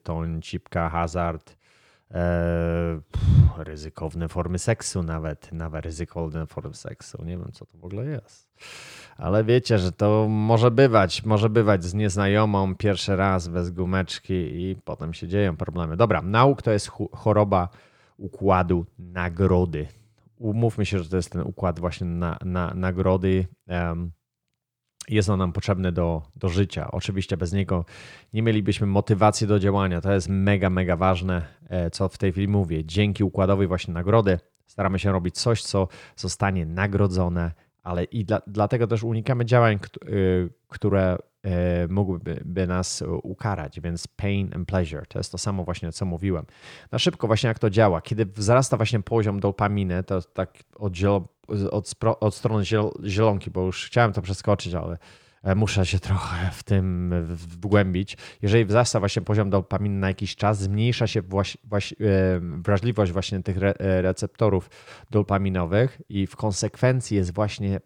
chipka, hazard, e, pff, ryzykowne formy seksu nawet, nawet ryzykowne formy seksu. Nie wiem, co to w ogóle jest. Ale wiecie, że to może bywać, może bywać z nieznajomą pierwszy raz bez gumeczki i potem się dzieją problemy. Dobra, nauk to jest hu- choroba układu nagrody. Umówmy się, że to jest ten układ właśnie na nagrody. Na e, jest on nam potrzebne do, do życia. Oczywiście bez niego nie mielibyśmy motywacji do działania, to jest mega, mega ważne, co w tej chwili mówię. Dzięki układowi właśnie nagrody staramy się robić coś, co zostanie nagrodzone, ale i dla, dlatego też unikamy działań, które mogłyby nas ukarać, więc pain and pleasure. To jest to samo właśnie, co mówiłem. Na szybko właśnie, jak to działa, kiedy wzrasta właśnie poziom dopaminy, to tak od, od, od strony zielonki, bo już chciałem to przeskoczyć, ale muszę się trochę w tym wgłębić. Jeżeli wzrasta właśnie poziom dopaminy na jakiś czas, zmniejsza się właśnie wrażliwość właśnie tych receptorów dopaminowych i w konsekwencji jest właśnie